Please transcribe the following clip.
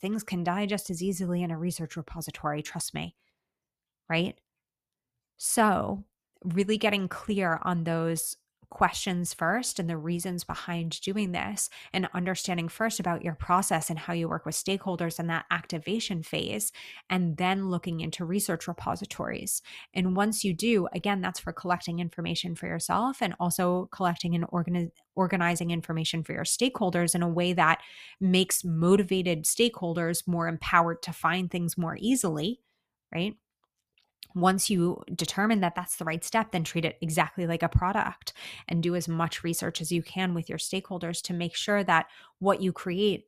can die just as easily in a research repository, trust me. Right? So, really getting clear on those questions first and the reasons behind doing this and understanding first about your process and how you work with stakeholders in that activation phase and then looking into research repositories and once you do again that's for collecting information for yourself and also collecting and organi- organizing information for your stakeholders in a way that makes motivated stakeholders more empowered to find things more easily right once you determine that that's the right step, then treat it exactly like a product and do as much research as you can with your stakeholders to make sure that what you create